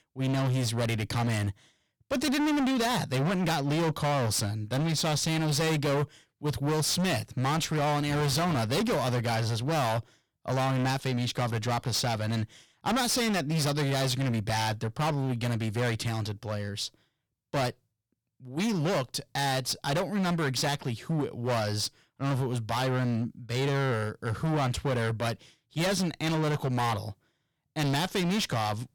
We know he's ready to come in, but they didn't even do that. They went and got Leo Carlson. Then we saw San Jose go with Will Smith, Montreal and Arizona. They go other guys as well, allowing Matt mishkov to drop to seven. And I'm not saying that these other guys are going to be bad. They're probably going to be very talented players. But we looked at—I don't remember exactly who it was. I don't know if it was Byron Bader or, or who on Twitter, but he has an analytical model. And Matvei Mishkov